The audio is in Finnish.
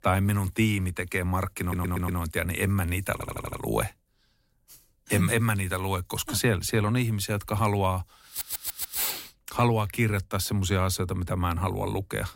tai minun tiimi tekee markkinointia, niin en mä niitä lue. En, en mä niitä lue, koska siellä, siellä on ihmisiä, jotka haluaa haluaa kirjoittaa semmoisia asioita, mitä mä en halua lukea,